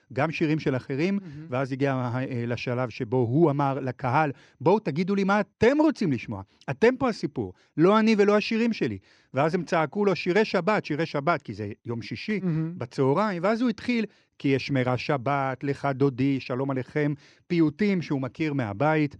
גם שירים של אחרים, mm-hmm. ואז הגיע לשלב שבו הוא אמר לקהל, בואו תגידו לי מה אתם רוצים לשמוע, אתם פה הסיפור, לא אני ולא השירים שלי. ואז הם צעקו לו, שירי שבת, שירי שבת, כי זה יום שישי mm-hmm. בצהריים, ואז הוא התחיל... כי יש שבת, לך דודי, שלום עליכם, פיוטים שהוא מכיר מהבית.